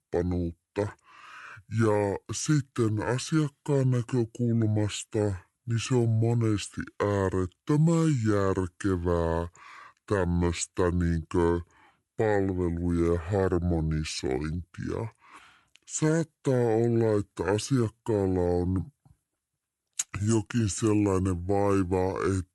Ja sitten asiakkaan näkökulmasta, niin se on monesti äärettömän järkevää tämmöistä niin palvelujen harmonisointia. Saattaa olla, että asiakkaalla on jokin sellainen vaiva,